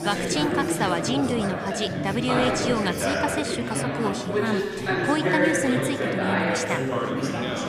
ワクチン格差は人類の恥、WHO が追加接種加速を批判、こういったニュースについて取り上げました。